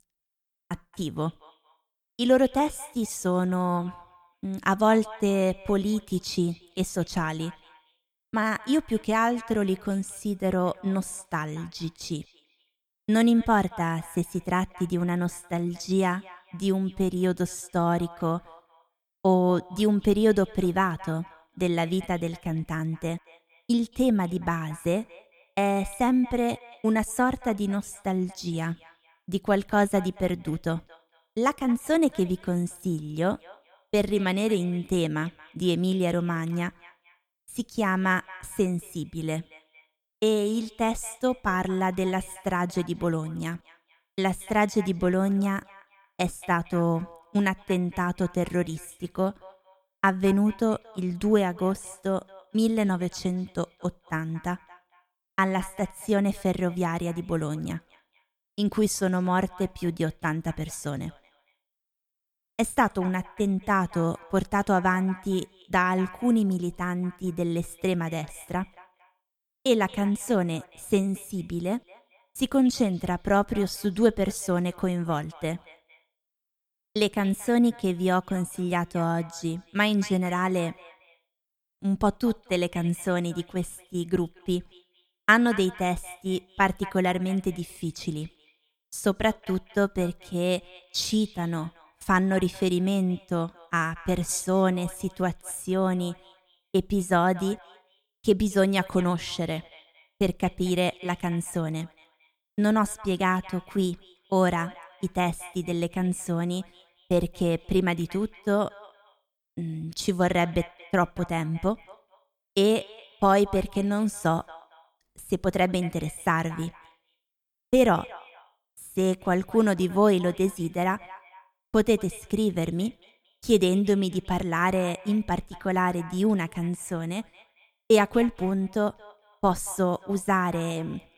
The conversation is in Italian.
attivo. I loro testi sono a volte politici e sociali, ma io più che altro li considero nostalgici. Non importa se si tratti di una nostalgia di un periodo storico o di un periodo privato della vita del cantante, il tema di base è sempre una sorta di nostalgia di qualcosa di perduto. La canzone che vi consiglio per rimanere in tema di Emilia Romagna, si chiama Sensibile e il testo parla della strage di Bologna. La strage di Bologna è stato un attentato terroristico avvenuto il 2 agosto 1980 alla stazione ferroviaria di Bologna, in cui sono morte più di 80 persone. È stato un attentato portato avanti da alcuni militanti dell'estrema destra e la canzone Sensibile si concentra proprio su due persone coinvolte. Le canzoni che vi ho consigliato oggi, ma in generale un po' tutte le canzoni di questi gruppi, hanno dei testi particolarmente difficili, soprattutto perché citano fanno riferimento a persone, situazioni, episodi che bisogna conoscere per capire la canzone. Non ho spiegato qui, ora, i testi delle canzoni perché, prima di tutto, mh, ci vorrebbe troppo tempo e poi perché non so se potrebbe interessarvi. Però, se qualcuno di voi lo desidera, Potete scrivermi chiedendomi di parlare in particolare di una canzone e a quel punto posso usare